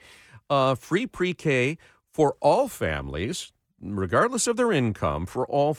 uh, free pre K for all families, regardless of their income, for all